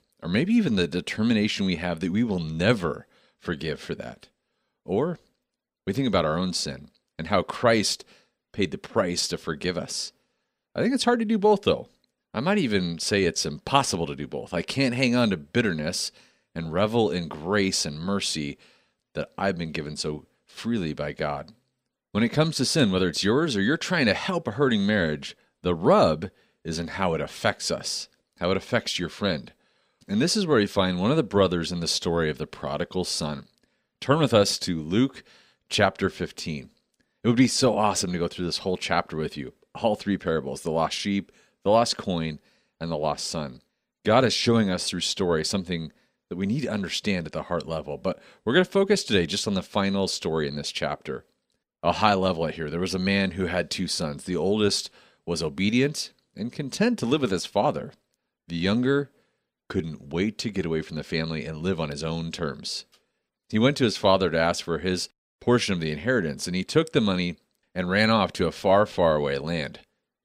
or maybe even the determination we have that we will never forgive for that. Or we think about our own sin and how Christ paid the price to forgive us. I think it's hard to do both, though. I might even say it's impossible to do both. I can't hang on to bitterness and revel in grace and mercy that I've been given so freely by God. When it comes to sin, whether it's yours or you're trying to help a hurting marriage, the rub is in how it affects us, how it affects your friend. And this is where we find one of the brothers in the story of the prodigal son. Turn with us to Luke chapter 15. It would be so awesome to go through this whole chapter with you all three parables the lost sheep the lost coin and the lost son god is showing us through story something that we need to understand at the heart level but we're going to focus today just on the final story in this chapter. a high level here there was a man who had two sons the oldest was obedient and content to live with his father the younger couldn't wait to get away from the family and live on his own terms he went to his father to ask for his portion of the inheritance and he took the money and ran off to a far far away land.